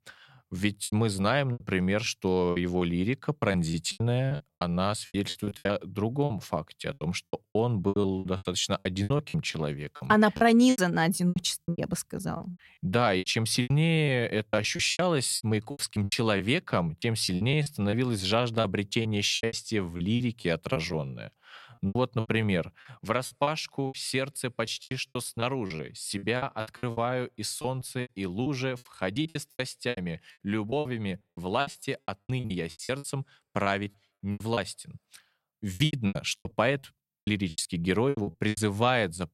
Ведь мы знаем, например, что его лирика пронзительная, она свидетельствует и о другом факте, о том, что он был достаточно одиноким человеком. Она пронизана одиночеством, я бы сказал. Да, и чем сильнее это ощущалось маяковским человеком, тем сильнее становилась жажда обретения счастья в лирике отраженная. Ну вот, например, в распашку сердце почти что снаружи себя открываю, и солнце, и луже входите страстями, любовями, власти отныне я сердцем править не властен. Видно, что поэт, лирический герой, его призывает